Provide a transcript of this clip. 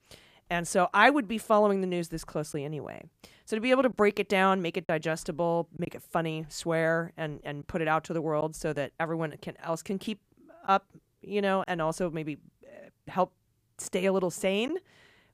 And so I would be following the news this closely anyway. So to be able to break it down, make it digestible, make it funny, swear, and and put it out to the world, so that everyone can, else can keep up, you know, and also maybe help stay a little sane